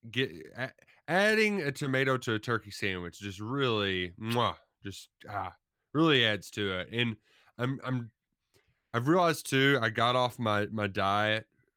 get adding a tomato to a turkey sandwich just really, mwah, just ah, really adds to it. And I'm, I'm, I've realized too, I got off my, my diet